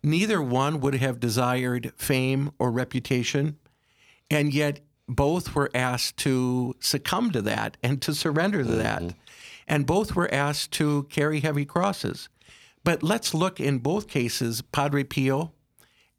neither one would have desired fame or reputation, and yet both were asked to succumb to that and to surrender to mm-hmm. that, and both were asked to carry heavy crosses. But let's look in both cases, Padre Pio.